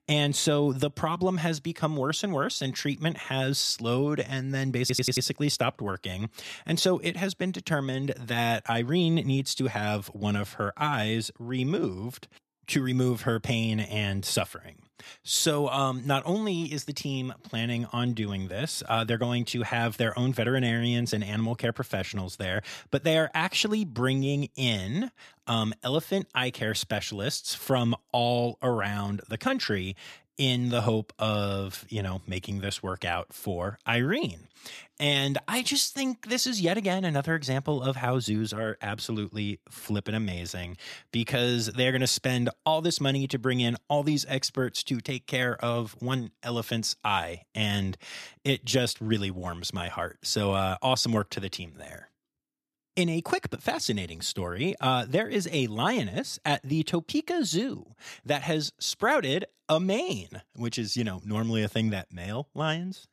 And so the problem has become worse and worse, and treatment has slowed and then basically stopped working. And so it has been determined that Irene needs to have one of her eyes removed. To remove her pain and suffering. So, um, not only is the team planning on doing this, uh, they're going to have their own veterinarians and animal care professionals there, but they are actually bringing in um, elephant eye care specialists from all around the country. In the hope of, you know, making this work out for Irene, and I just think this is yet again another example of how zoos are absolutely flipping amazing because they're going to spend all this money to bring in all these experts to take care of one elephant's eye, and it just really warms my heart. So, uh, awesome work to the team there. In a quick but fascinating story, uh, there is a lioness at the Topeka Zoo that has sprouted a mane, which is, you know, normally a thing that male lions